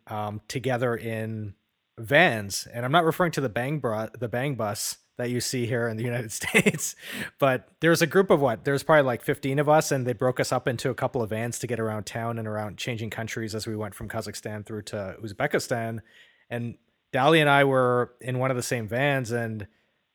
um, together in vans, and I'm not referring to the bang, bra, the bang bus that you see here in the united states but there's a group of what there's probably like 15 of us and they broke us up into a couple of vans to get around town and around changing countries as we went from kazakhstan through to uzbekistan and dali and i were in one of the same vans and